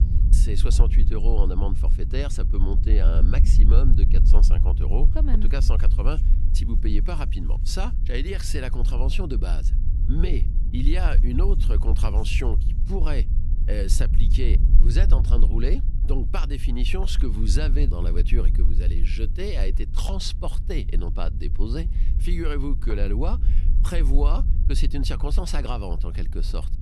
C'est 68 euros en amende forfaitaire. Ça peut monter à un maximum de 450 euros. En tout cas, 180 si vous payez pas rapidement. Ça, j'allais dire, c'est la contravention de base. Mais il y a une autre contravention qui pourrait euh, s'appliquer. Vous êtes en train de rouler. Donc, par définition, ce que vous avez dans la voiture et que vous allez jeter a été transporté et non pas déposé. Figurez-vous que la loi prévoit que c'est une circonstance aggravante, en quelque sorte.